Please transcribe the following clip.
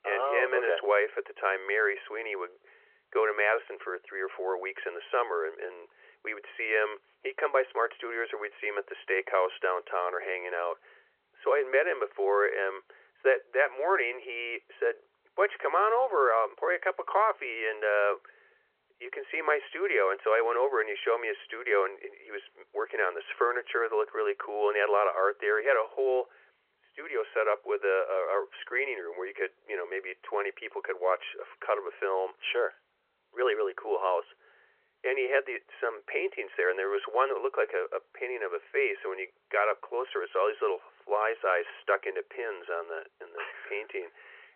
and oh, him and okay. his wife at the time, Mary Sweeney would go to Madison for three or four weeks in the summer. And, and we would see him, he'd come by smart studios or we'd see him at the steakhouse downtown or hanging out. So I had met him before. And so that, that morning he said, Butch, come on over. i pour you a cup of coffee. And, uh, you can see my studio and so i went over and he showed me his studio and he was working on this furniture that looked really cool and he had a lot of art there he had a whole studio set up with a, a, a screening room where you could you know maybe 20 people could watch a cut of a film sure really really cool house and he had the, some paintings there and there was one that looked like a, a painting of a face and so when you got up closer it's all these little flies eyes stuck into pins on the in the painting